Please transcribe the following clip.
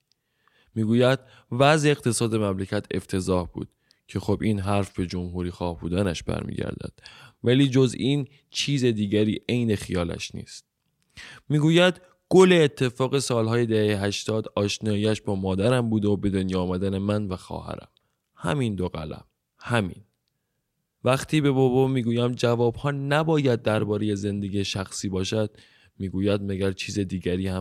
میگوید وضع اقتصاد مملکت افتضاح بود که خب این حرف به جمهوری خواه بودنش برمیگردد ولی جز این چیز دیگری عین خیالش نیست میگوید گل اتفاق سالهای دهه 80 آشنایش با مادرم بود و به دنیا آمدن من و خواهرم همین دو قلم همین وقتی به بابا میگویم جواب ها نباید درباره زندگی شخصی باشد میگوید مگر چیز دیگری